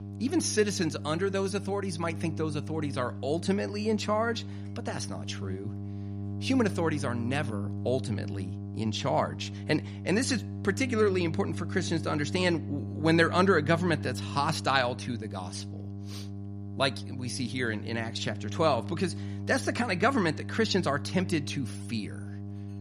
even citizens under those authorities might think those authorities are ultimately in charge, but that's not true. Human authorities are never ultimately in charge. And, and this is particularly important for Christians to understand when they're under a government that's hostile to the gospel, like we see here in, in Acts chapter 12, because that's the kind of government that Christians are tempted to fear.